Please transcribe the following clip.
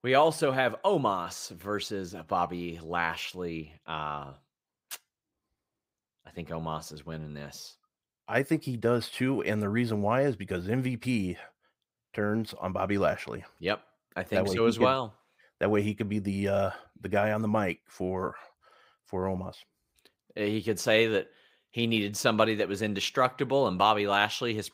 We also have Omos versus Bobby Lashley. Uh, I think Omos is winning this. I think he does too. And the reason why is because MVP. Turns on Bobby Lashley. Yep, I think so as could, well. That way he could be the uh, the guy on the mic for for Omos. He could say that he needed somebody that was indestructible, and Bobby Lashley has